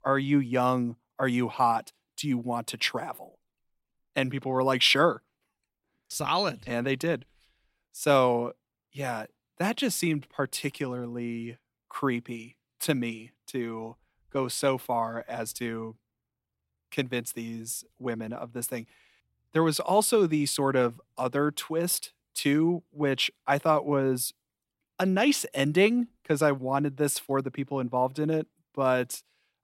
Are you young? Are you hot? Do you want to travel? And people were like, Sure. Solid. And they did. So, yeah, that just seemed particularly creepy to me to go so far as to convince these women of this thing. There was also the sort of other twist. Two, which I thought was a nice ending because I wanted this for the people involved in it, but